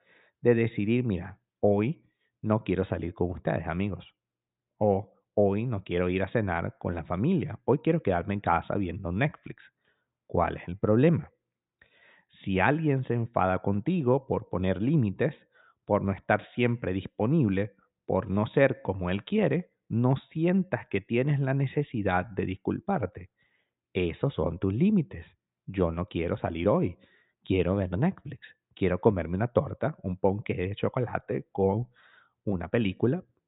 de decidir, mira, hoy no quiero salir con ustedes amigos, o hoy no quiero ir a cenar con la familia, hoy quiero quedarme en casa viendo Netflix. ¿Cuál es el problema? Si alguien se enfada contigo por poner límites, por no estar siempre disponible, por no ser como él quiere, no sientas que tienes la necesidad de disculparte. Esos son tus límites. Yo no quiero salir hoy, quiero ver Netflix, quiero comerme una torta, un ponqué de chocolate con una película,